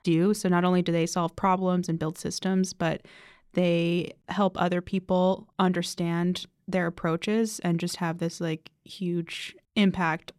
do so not only do they solve problems and build systems but they help other people understand their approaches and just have this like huge impact